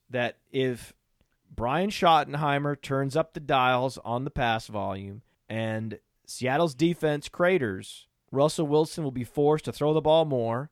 that if Brian Schottenheimer turns up the dials on the pass volume and Seattle's defense craters, Russell Wilson will be forced to throw the ball more,